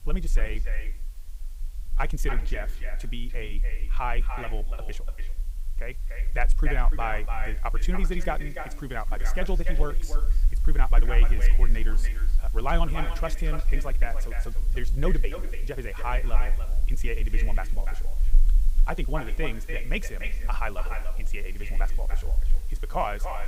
let me just say I consider Jeff to be a high level official. Okay? That's proven out by the opportunities that he's gotten, it's proven out by the schedule that he works. It's proven out by the way his coordinators uh, rely on him and trust him, things like that. So so there's no debating that. Jeff is a high level NCAA Division 1 basketball official. I think one of the things that makes him a high level NCAA Division I basketball official is because